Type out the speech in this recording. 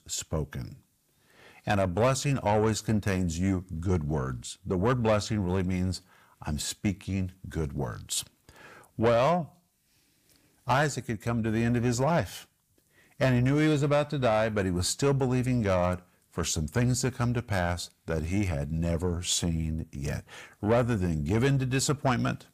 spoken. And a blessing always contains you good words. The word blessing really means I'm speaking good words. Well, Isaac had come to the end of his life and he knew he was about to die, but he was still believing God for some things to come to pass that he had never seen yet. Rather than give in to disappointment,